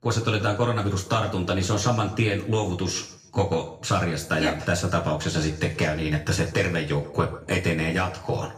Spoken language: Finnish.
todetaan koronavirustartunta, niin se on saman tien luovutus koko sarjasta. Ja Jeet. tässä tapauksessa sitten käy niin, että se terve joukkue etenee jatkoon.